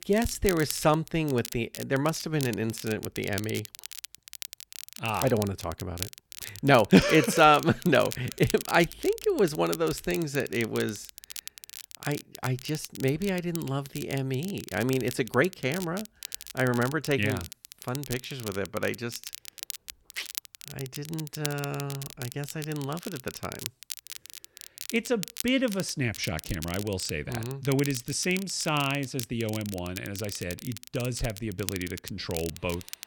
guess there was something with the there must have been an incident with the me. Ah. i don't want to talk about it no it's um no it, i think it was one of those things that it was i i just maybe i didn't love the me i mean it's a great camera i remember taking yeah. fun pictures with it but i just i didn't uh i guess i didn't love it at the time it's a bit of a snapshot camera i will say that mm-hmm. though it is the same size as the om1 and as i said it does have the ability to control both